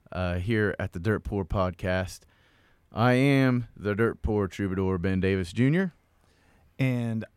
uh, here at the Dirt Poor Podcast. I am the Dirt Poor Troubadour Ben Davis Jr. and